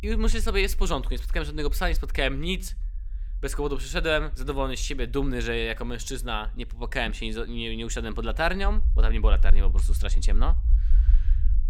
i myślę sobie, jest w porządku. Nie spotkałem żadnego psa, nie spotkałem nic. Bez powodu przyszedłem, zadowolony z siebie, dumny, że jako mężczyzna nie popłakałem się i nie, nie usiadłem pod latarnią, bo tam nie było latarni, po prostu strasznie ciemno.